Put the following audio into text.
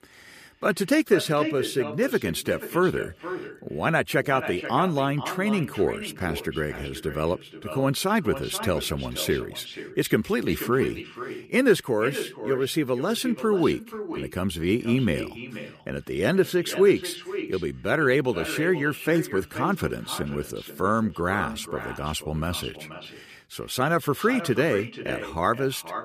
But to take this help a significant step further, why not check out the online training course Pastor Greg has developed to coincide with this Tell Someone series? It's completely free. In this course, you'll receive a lesson per week and it comes via email. And at the end of six weeks, you'll be better able to share your faith with confidence and with a firm grasp of the gospel message. So sign up for free today at